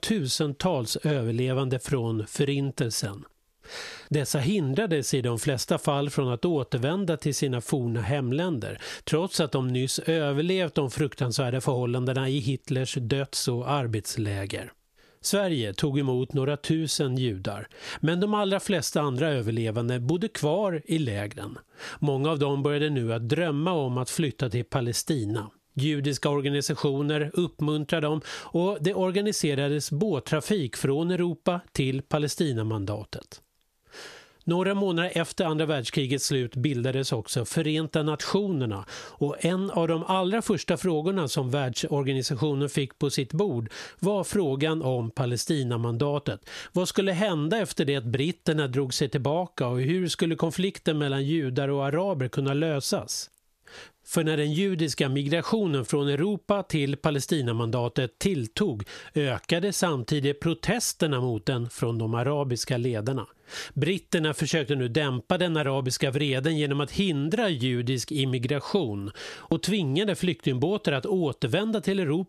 överlevande från Förintelsen. Dessa hindrades i de flesta fall från att återvända till sina forna hemländer trots att de nyss överlevt de fruktansvärda förhållandena i Hitlers döds och arbetsläger. Sverige tog emot några tusen judar, men de allra flesta andra överlevande bodde kvar i lägren. Många av dem började nu att drömma om att flytta till Palestina. Judiska organisationer uppmuntrade dem och det organiserades båttrafik från Europa till Palestina-mandatet. Några månader efter andra världskrigets slut bildades också Förenta Nationerna och en av de allra första frågorna som världsorganisationen fick på sitt bord var frågan om Palestinamandatet. Vad skulle hända efter det att britterna drog sig tillbaka och hur skulle konflikten mellan judar och araber kunna lösas? För när den judiska migrationen från Europa till Palestinamandatet tilltog ökade samtidigt protesterna mot den från de arabiska ledarna. Britterna försökte nu dämpa den arabiska vreden genom att hindra judisk immigration och tvingade flyktingbåtar att återvända till